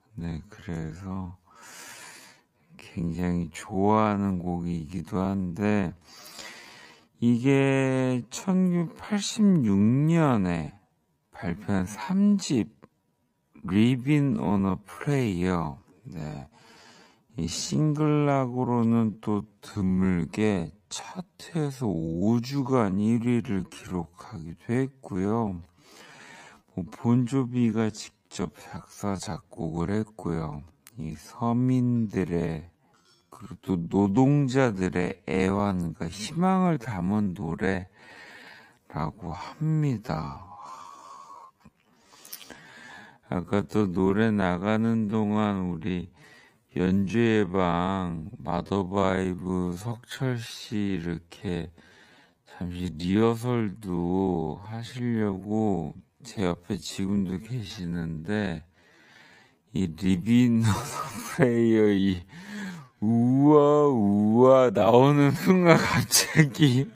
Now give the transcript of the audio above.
네, 그래서 굉장히 좋아하는 곡이기도 한데 이게 1986년에 발표한 3집 리빈 오너 플레이어. 네. 이 싱글락으로는 또 드물게 차트에서 5주간 1위를 기록하기도 했고요. 본조비가 직접 작사 작곡을 했고요. 이 서민들의 그리고 또 노동자들의 애환과 희망을 담은 노래라고 합니다. 아까 그러니까 또 노래 나가는 동안 우리 연주회방 마더바이브 석철 씨 이렇게 잠시 리허설도 하시려고 제 옆에 지금도 계시는데 이 리비너 플레이이 어 우와 우와 나오는 순간 갑자기